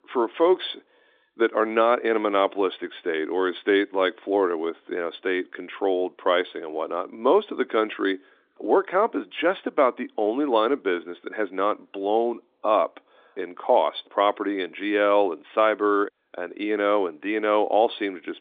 for folks that are not in a monopolistic state or a state like Florida with you know state controlled pricing and whatnot, most of the country, work comp is just about the only line of business that has not blown up. In cost, property, and GL, and cyber, and E and O, all seem to